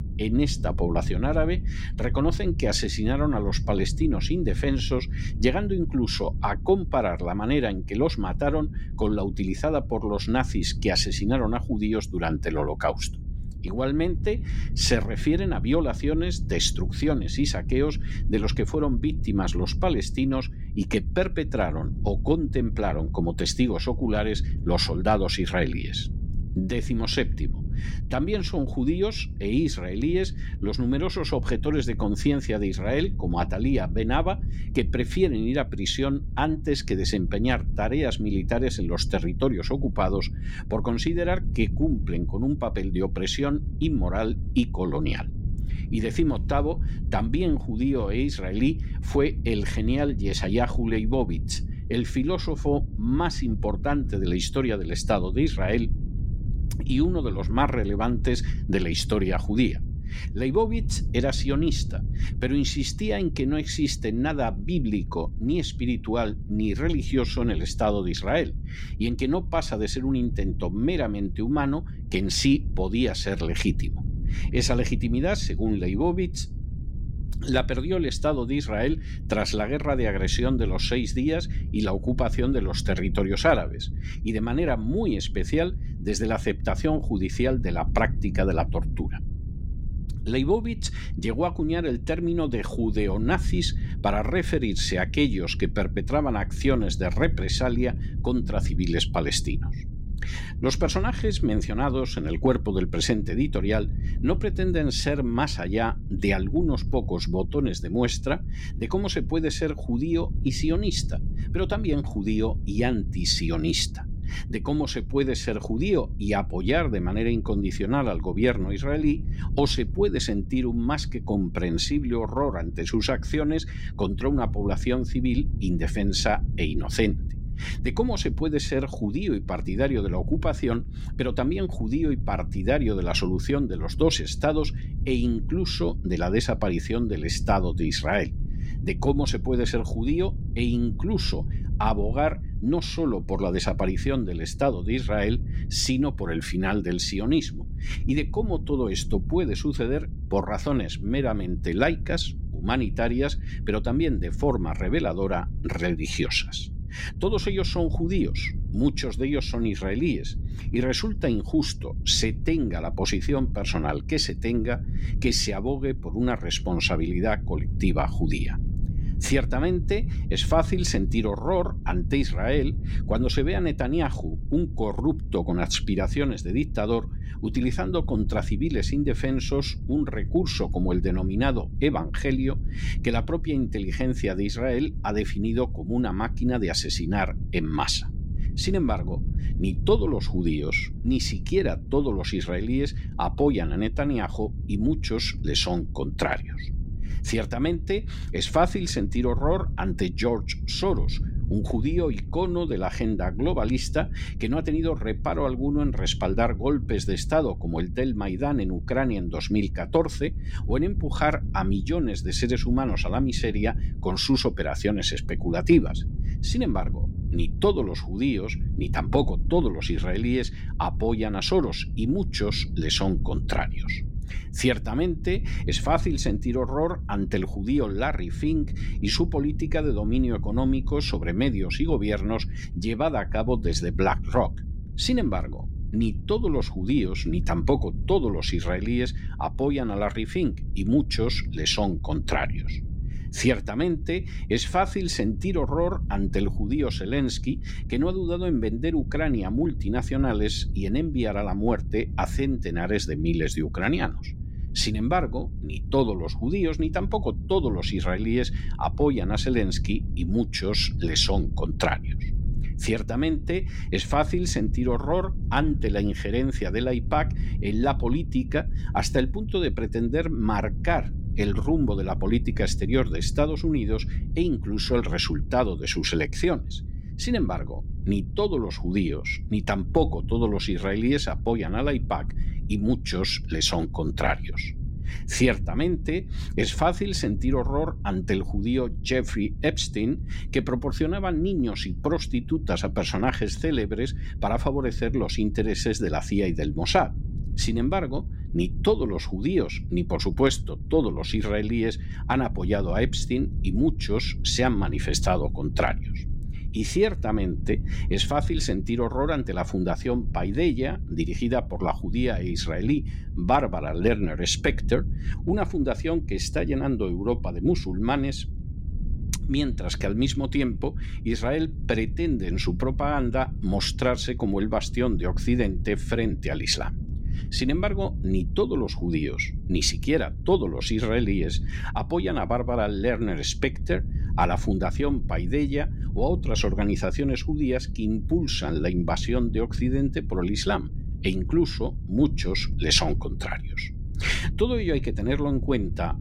en esta población árabe reconocen que asesinaron a los palestinos indefensos, llegando incluso a comparar la manera en que los mataron con la utilizada por los nazis que asesinaron a judíos durante el Holocausto. Igualmente, se refieren a violaciones, destrucciones y saqueos de los que fueron víctimas los palestinos y que perpetraron o contemplaron como testigos oculares los soldados israelíes. Décimo séptimo. También son judíos e israelíes los numerosos objetores de conciencia de Israel como Atalía Benaba que prefieren ir a prisión antes que desempeñar tareas militares en los territorios ocupados por considerar que cumplen con un papel de opresión inmoral y colonial. Y décimo octavo, también judío e israelí fue el genial Yeshayahu Leibovitz, el filósofo más importante de la historia del Estado de Israel y uno de los más relevantes de la historia judía. Leibovich era sionista, pero insistía en que no existe nada bíblico, ni espiritual, ni religioso en el Estado de Israel, y en que no pasa de ser un intento meramente humano, que en sí podía ser legítimo. Esa legitimidad, según Leibovitch, la perdió el Estado de Israel tras la guerra de agresión de los seis días y la ocupación de los territorios árabes, y de manera muy especial desde la aceptación judicial de la práctica de la tortura. Leibovitz llegó a acuñar el término de judeonazis para referirse a aquellos que perpetraban acciones de represalia contra civiles palestinos. Los personajes mencionados en el cuerpo del presente editorial no pretenden ser más allá de algunos pocos botones de muestra de cómo se puede ser judío y sionista, pero también judío y antisionista, de cómo se puede ser judío y apoyar de manera incondicional al gobierno israelí o se puede sentir un más que comprensible horror ante sus acciones contra una población civil indefensa e inocente de cómo se puede ser judío y partidario de la ocupación, pero también judío y partidario de la solución de los dos estados e incluso de la desaparición del Estado de Israel, de cómo se puede ser judío e incluso abogar no solo por la desaparición del Estado de Israel, sino por el final del sionismo, y de cómo todo esto puede suceder por razones meramente laicas, humanitarias, pero también de forma reveladora religiosas. Todos ellos son judíos, muchos de ellos son israelíes, y resulta injusto, se tenga la posición personal que se tenga, que se abogue por una responsabilidad colectiva judía. Ciertamente, es fácil sentir horror ante Israel cuando se ve a Netanyahu, un corrupto con aspiraciones de dictador, utilizando contra civiles indefensos un recurso como el denominado Evangelio, que la propia inteligencia de Israel ha definido como una máquina de asesinar en masa. Sin embargo, ni todos los judíos, ni siquiera todos los israelíes apoyan a Netanyahu y muchos le son contrarios. Ciertamente, es fácil sentir horror ante George Soros, un judío icono de la agenda globalista que no ha tenido reparo alguno en respaldar golpes de Estado como el del Maidán en Ucrania en 2014 o en empujar a millones de seres humanos a la miseria con sus operaciones especulativas. Sin embargo, ni todos los judíos, ni tampoco todos los israelíes, apoyan a Soros y muchos le son contrarios. Ciertamente, es fácil sentir horror ante el judío Larry Fink y su política de dominio económico sobre medios y gobiernos llevada a cabo desde BlackRock. Sin embargo, ni todos los judíos ni tampoco todos los israelíes apoyan a Larry Fink y muchos le son contrarios. Ciertamente, es fácil sentir horror ante el judío Zelensky, que no ha dudado en vender Ucrania a multinacionales y en enviar a la muerte a centenares de miles de ucranianos. Sin embargo, ni todos los judíos ni tampoco todos los israelíes apoyan a Zelensky y muchos le son contrarios. Ciertamente, es fácil sentir horror ante la injerencia de la IPAC en la política hasta el punto de pretender marcar el rumbo de la política exterior de Estados Unidos e incluso el resultado de sus elecciones. Sin embargo, ni todos los judíos, ni tampoco todos los israelíes apoyan al IPAC, y muchos le son contrarios. Ciertamente, es fácil sentir horror ante el judío Jeffrey Epstein, que proporcionaba niños y prostitutas a personajes célebres para favorecer los intereses de la CIA y del Mossad. Sin embargo, ni todos los judíos, ni por supuesto todos los israelíes, han apoyado a Epstein y muchos se han manifestado contrarios. Y ciertamente es fácil sentir horror ante la Fundación Paideya, dirigida por la judía e israelí Bárbara Lerner Specter, una fundación que está llenando Europa de musulmanes, mientras que al mismo tiempo Israel pretende en su propaganda mostrarse como el bastión de Occidente frente al Islam. Sin embargo, ni todos los judíos, ni siquiera todos los israelíes apoyan a Barbara Lerner Specter a la Fundación Paidella o a otras organizaciones judías que impulsan la invasión de occidente por el islam, e incluso muchos le son contrarios. Todo ello hay que tenerlo en cuenta